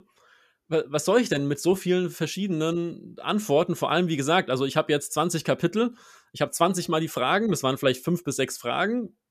was soll ich denn mit so vielen verschiedenen Antworten? Vor allem, wie gesagt, also ich habe jetzt 20 Kapitel, ich habe 20 mal die Fragen, das waren vielleicht fünf bis sechs Fragen.